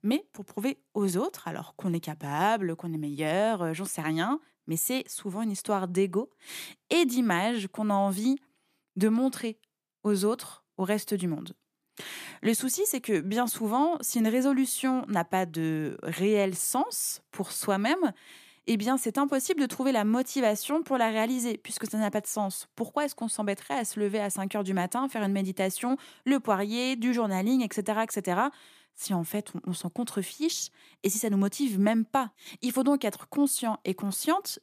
mais pour prouver aux autres, alors qu'on est capable, qu'on est meilleur, j'en sais rien, mais c'est souvent une histoire d'ego et d'image qu'on a envie de montrer aux autres, au reste du monde. Le souci, c'est que bien souvent, si une résolution n'a pas de réel sens pour soi-même, eh bien, c'est impossible de trouver la motivation pour la réaliser, puisque ça n'a pas de sens. Pourquoi est-ce qu'on s'embêterait à se lever à 5 heures du matin, faire une méditation, le poirier, du journaling, etc., etc., si en fait on s'en contrefiche et si ça ne nous motive même pas Il faut donc être conscient et consciente